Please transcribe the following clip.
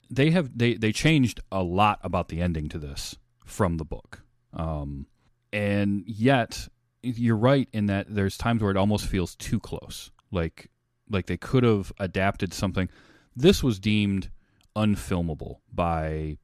they have they they changed a lot about the ending to this from the book, um, and yet. You're right in that there's times where it almost feels too close. Like like they could have adapted something. This was deemed unfilmable by